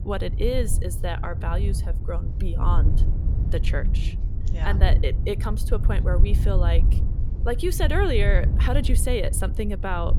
what it is is that our values have grown beyond the church. Mm-hmm. Yeah. And that it, it comes to a point where we feel like, like you said earlier, how did you say it? Something about,